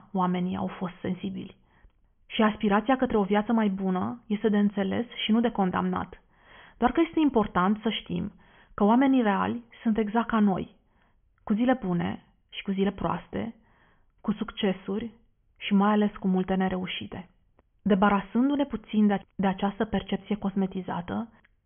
oamenii au fost sensibili. Și aspirația către o viață mai bună este de înțeles și nu de condamnat. Doar că este important să știm că oamenii reali sunt exact ca noi, cu zile bune și cu zile proaste, cu succesuri și mai ales cu multe nereușite. Debarasându-ne puțin de, ace- de această percepție cosmetizată,